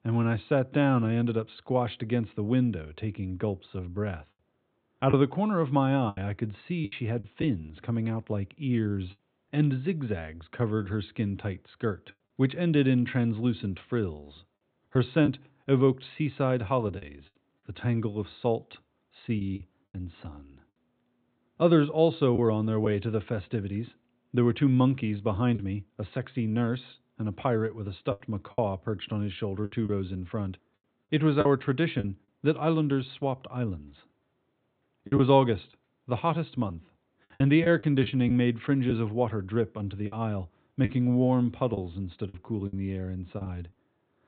and when I sat down, I ended up squashed against the window, taking gulps of breath. Out of the corner of my eye, I could see she had fins coming out like ears, and zigzags covered her skin tight skirt, which ended in translucent frills. Her scent evoked seaside holidays, the tangle of salt, sea, and sun. Others also were on their way to the festivities. There were two monkeys behind me, a sexy nurse, and a pirate with a stuffed macaw perched on his shoulder two rows in front. It was our tradition that islanders swapped islands. It was August, the hottest month, and the air conditioning made fringes of water drip onto the aisle, making warm puddles instead of cooling the air inside.